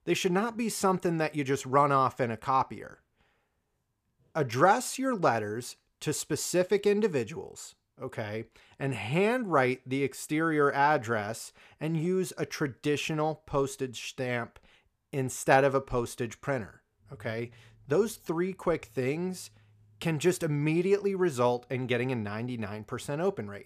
they should not be something that you just run off in a copier. Address your letters to specific individuals, okay? And handwrite the exterior address and use a traditional postage stamp. Instead of a postage printer, okay? Those three quick things can just immediately result in getting a 99% open